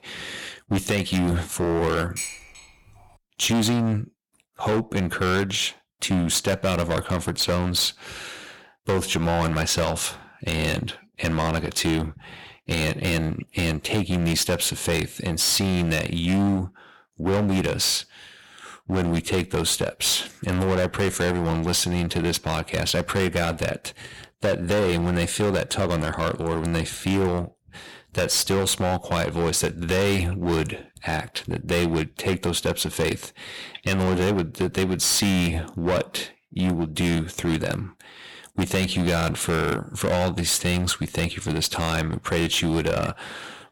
We thank you for choosing hope and courage to step out of our comfort zones, both Jamal and myself and and Monica too. And, and, and taking these steps of faith and seeing that you will meet us when we take those steps. And Lord, I pray for everyone listening to this podcast. I pray God that, that they, when they feel that tug on their heart, Lord, when they feel that still, small, quiet voice, that they would act, that they would take those steps of faith. And Lord, they would, that they would see what you will do through them we thank you, god, for, for all of these things. we thank you for this time. we pray that you would uh,